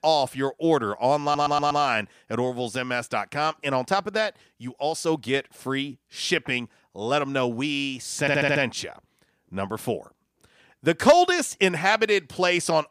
off your order online at orvillesms.com. And on top of that, you also get free shipping. Let them know we sent you. Number four, the coldest inhabited place on